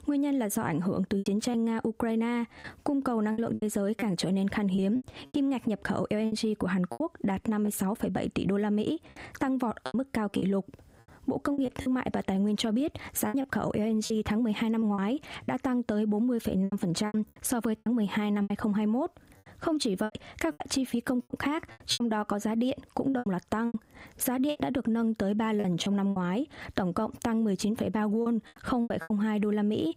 Nguyên nhân là do ảnh hưởng từ chiến tranh Nga-Ukraine, cung cầu năng lượng thế giới càng trở nên khan hiếm, kim ngạch nhập khẩu LNG của Hàn Quốc đạt 56,7 tỷ đô la Mỹ, tăng vọt ở mức cao kỷ lục Bộ Công nghiệp Thương mại và Tài nguyên cho biết giá nhập khẩu LNG tháng 12 năm ngoái đã tăng tới 40,5% so với tháng 12 năm 2021. Không chỉ vậy, các loại chi phí công cộng khác, trong đó có giá điện, cũng đồng loạt tăng. Giá điện đã được nâng tới 3 lần trong năm ngoái, tổng cộng tăng 19,3 won, 0,02 đô la Mỹ